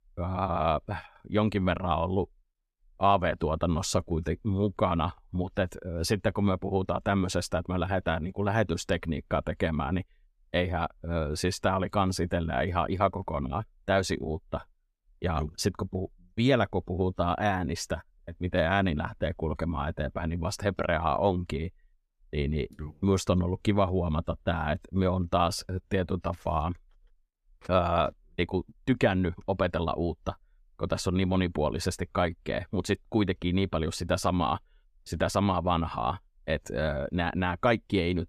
ää, jonkin verran ollut AV-tuotannossa kuitenkin mukana, mutta sitten kun me puhutaan tämmöisestä, että me lähdetään niin lähetystekniikkaa tekemään, niin siis tämä oli kansitelleen ihan, ihan kokonaan täysin uutta. Ja sit, kun puhu, vielä kun puhutaan äänistä, että miten ääni lähtee kulkemaan eteenpäin, niin vasta hebreaa onkin, niin minusta on ollut kiva huomata tämä, että me on taas tietyllä tapaa ää, niin tykännyt opetella uutta, kun tässä on niin monipuolisesti kaikkea, mutta sitten kuitenkin niin paljon sitä samaa, sitä samaa vanhaa, että ää, nämä, nämä kaikki ei